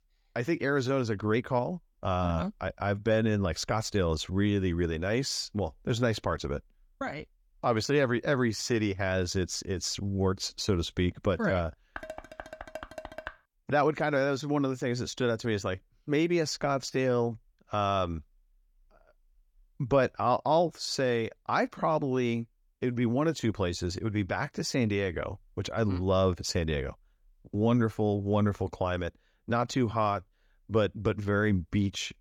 I think Arizona is a great call. Uh, uh-huh. I, i've been in like scottsdale is really really nice well there's nice parts of it right obviously every every city has its its warts so to speak but right. uh, that would kind of that was one of the things that stood out to me is like maybe a scottsdale um, but i'll, I'll say i probably it would be one of two places it would be back to san diego which i mm-hmm. love san diego wonderful wonderful climate not too hot but but very beach